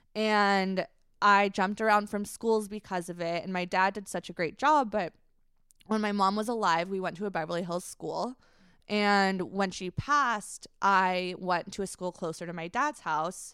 And I jumped around from schools because of it. And my dad did such a great job. But when my mom was alive, we went to a Beverly Hills school. And when she passed, I went to a school closer to my dad's house